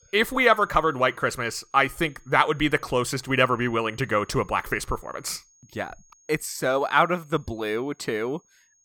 if we ever covered white christmas i think that would be the closest we'd ever be willing to go to a blackface performance yeah it's so out of the blue too